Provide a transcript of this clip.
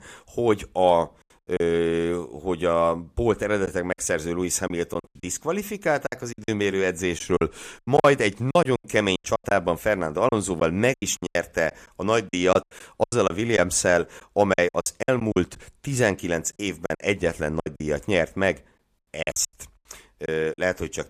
hogy a... Ő, hogy a bolt eredetek megszerző Lewis hamilton diszkvalifikálták az időmérő edzésről. Majd egy nagyon kemény csatában Fernando alonso meg is nyerte a nagydíjat, azzal a williams amely az elmúlt 19 évben egyetlen nagydíjat nyert meg ezt lehet, hogy csak